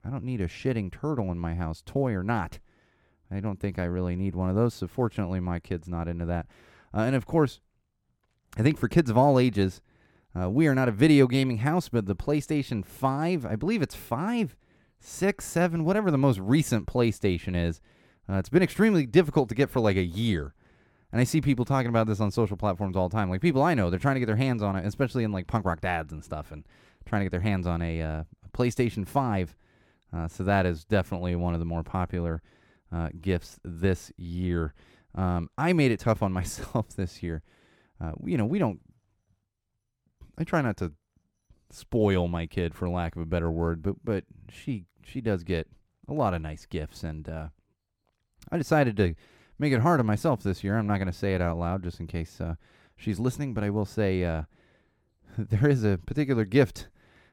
I don't need a shitting turtle in my house toy or not. I don't think I really need one of those. So fortunately, my kids not into that. Uh, and of course. I think for kids of all ages, uh, we are not a video gaming house, but the PlayStation 5, I believe it's 5, 6, 7, whatever the most recent PlayStation is, uh, it's been extremely difficult to get for like a year. And I see people talking about this on social platforms all the time. Like people I know, they're trying to get their hands on it, especially in like punk rock dads and stuff, and trying to get their hands on a uh, PlayStation 5. Uh, so that is definitely one of the more popular uh, gifts this year. Um, I made it tough on myself this year. Uh, you know, we don't. I try not to spoil my kid, for lack of a better word, but, but she she does get a lot of nice gifts, and uh, I decided to make it hard on myself this year. I'm not going to say it out loud, just in case uh, she's listening, but I will say uh, there is a particular gift